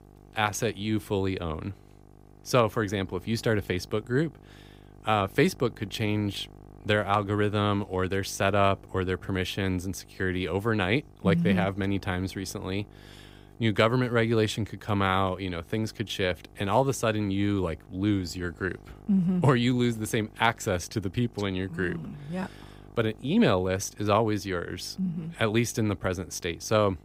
asset you fully own, so for example, if you start a Facebook group, uh Facebook could change their algorithm or their setup or their permissions and security overnight like mm-hmm. they have many times recently, New government regulation could come out, you know things could shift, and all of a sudden you like lose your group mm-hmm. or you lose the same access to the people in your group, mm, yeah. But an email list is always yours, mm-hmm. at least in the present state. So,